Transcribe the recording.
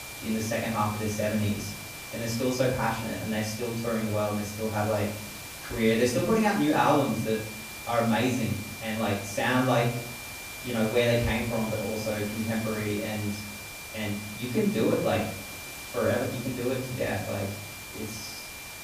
in the second half of their seventies and they're still so passionate and they're still touring the world and they still have like career. They're still putting out new albums that are amazing and like sound like you know where they came from, but also contemporary, and and you can do it like forever. You can do it to death. Like it's,